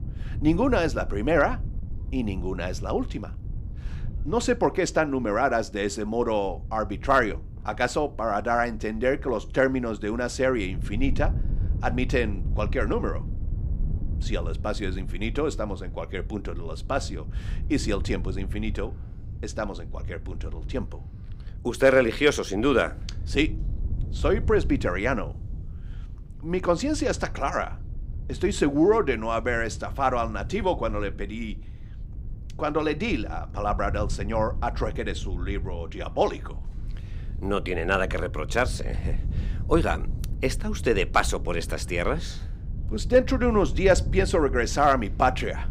Ninguna es la primera y ninguna es la última. No sé por qué están numeradas de ese modo arbitrario. ¿Acaso para dar a entender que los términos de una serie infinita admiten cualquier número? Si el espacio es infinito, estamos en cualquier punto del espacio. Y si el tiempo es infinito, estamos en cualquier punto del tiempo. Usted es religioso, sin duda. Sí, soy presbiteriano. Mi conciencia está clara. Estoy seguro de no haber estafado al nativo cuando le pedí. cuando le di la palabra del señor a trueque de su libro diabólico. No tiene nada que reprocharse. Oiga, ¿está usted de paso por estas tierras? Pues dentro de unos días pienso regresar a mi patria.